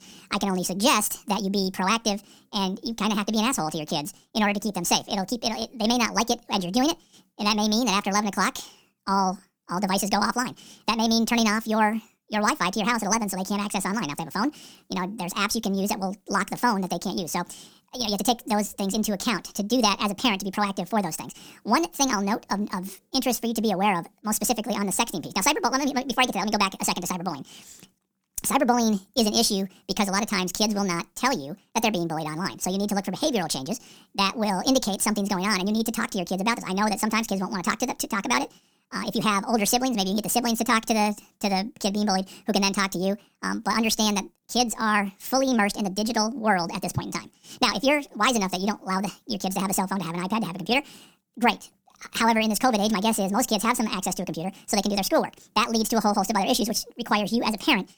I can only suggest that you be proactive, and you kind of have to be an asshole to your kids in order to keep them safe. It'll keep it'll, it. They may not like it as you're doing it, and that may mean that after eleven o'clock, all all devices go offline. That may mean turning off your your Wi-Fi to your house at eleven so they can't access online. Now, if they have a phone, you know there's apps you can use that will lock the phone that they can't use. So. You know you have to take those things into account to do that as a parent to be proactive for those things. One thing I'll note of, of interest for you to be aware of most specifically on the sexting piece. now cyber bull, let, me, let me before I get to that, let me go back a second to cyberbullying. Cyberbullying is an issue because a lot of times kids will not tell you that they're being bullied online. so you need to look for behavioral changes. That will indicate something's going on, and you need to talk to your kids about this. I know that sometimes kids won't want to talk to them to talk about it. Uh, if you have older siblings, maybe you can get the siblings to talk to the to the kid being bullied, who can then talk to you. Um, but understand that kids are fully immersed in the digital world at this point in time. Now, if you're wise enough that you don't allow the, your kids to have a cell phone, to have an iPad, to have a computer, great. However, in this COVID age, my guess is most kids have some access to a computer so they can do their schoolwork. That leads to a whole host of other issues, which requires you as a parent